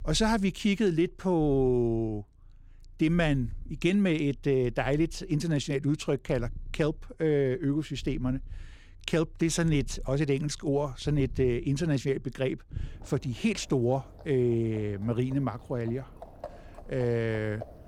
og så har vi kigget lidt på det man igen med et øh, dejligt internationalt udtryk kalder kelp øh, økosystemerne. Kelp det er sådan et, også et engelsk ord, sådan et øh, internationalt begreb for de helt store øh, marine makroalger.